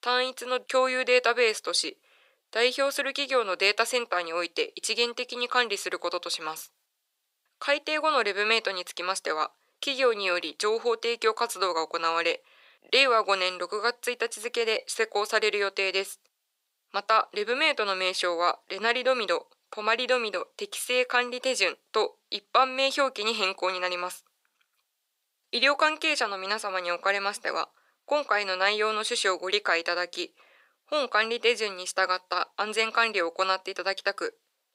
一の共有データベースとし、代表する企業のデータセンターにおいて一元的に管理することとします。改定後のレブメイトにつきましては、企業により情報提供活動が行われ、令和5年6月1日付で施行される予定です。また、レブメイトの名称は、レナリドミド、ポマリドミド適正管理手順と一般名表記に変更になります。医療関係者の皆様におかれましては、今回の内容の趣旨をご理解いただき、本管理手順に従った安全管理を行っていただきたく